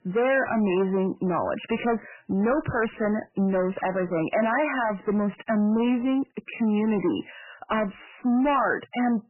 their amazing knowledge because no person knows everything. And I have the most amazing community of smart,